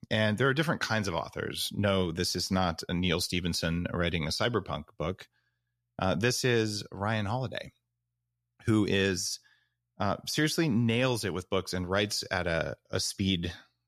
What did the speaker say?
And there are different kinds of authors. No, this is not a Neil Stevenson writing a cyberpunk book. Uh, this is Ryan Holiday, who is uh, seriously nails it with books and writes at a, a speed.